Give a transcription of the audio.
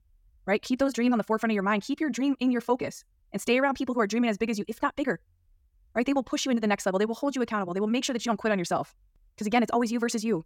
right? Keep those dreams on the forefront of your mind. Keep your dream in your focus and stay around people who are dreaming as big as you, if not bigger, right? They will push you into the next level. They will hold you accountable. They will make sure that you don't quit on yourself. Because again, it's always you versus you.